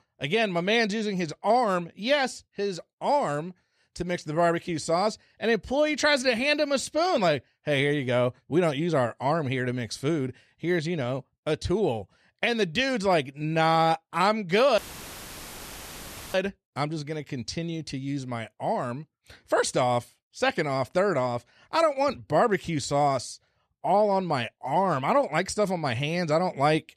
Again, my man's using his arm. Yes, his arm to mix the barbecue sauce. An employee tries to hand him a spoon. Like, hey, here you go. We don't use our arm here to mix food. Here's, you know, a tool. And the dude's like, nah, I'm good. I'm just going to continue to use my arm. First off, second off, third off, I don't want barbecue sauce all on my arm. I don't like stuff on my hands. I don't like.